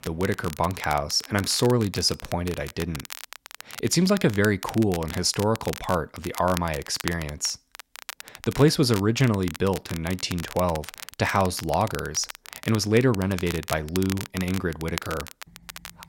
the Whitaker bunkhouse, and I'm sorely disappointed I didn't. It seems like a very cool and historical part of the RMI experience. The place was originally built in 1912 to house loggers, and was later renovated by Lou and Ingrid Whitaker.